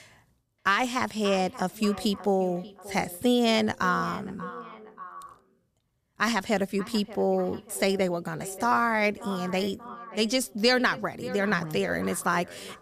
i have had a few people test in um, I have had a few people say they were going to start and they they just they're not ready. They're not mm-hmm. there and it's like